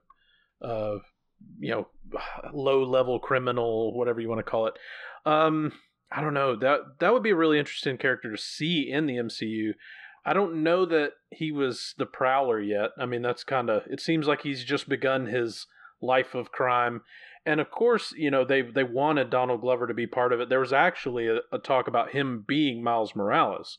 a you know low level criminal whatever you want to call it um i don't know that that would be a really interesting character to see in the mcu i don't know that he was the prowler yet i mean that's kind of it seems like he's just begun his life of crime and of course, you know they they wanted Donald Glover to be part of it. There was actually a, a talk about him being Miles Morales uh,